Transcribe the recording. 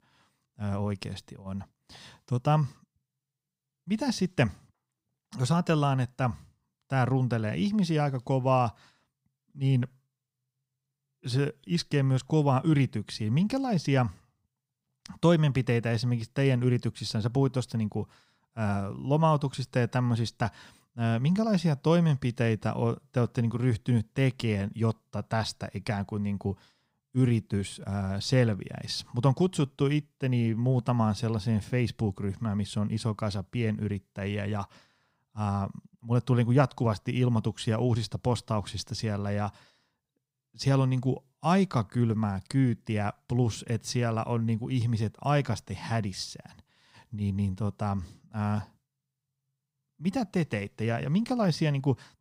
ää, oikeasti on. Tuota, mitä sitten, jos ajatellaan, että tämä runtelee ihmisiä aika kovaa, niin se iskee myös kovaa yrityksiin. Minkälaisia toimenpiteitä esimerkiksi teidän yrityksissänne? Puhuit tuosta niin lomautuksista ja tämmöisistä. Ä, minkälaisia toimenpiteitä te olette niin kuin, ryhtynyt tekemään, jotta tästä ikään kuin, niin kuin yritys ä, selviäisi? Mutta on kutsuttu itteni muutamaan sellaiseen Facebook-ryhmään, missä on iso kasa pienyrittäjiä, ja ä, mulle tuli niin kuin, jatkuvasti ilmoituksia uusista postauksista siellä, ja siellä on... Niin kuin, aika kylmää kyytiä plus, että siellä on niinku ihmiset aikaasti hädissään, niin, niin tota, ää, mitä te teitte ja, ja minkälaisia, niinku,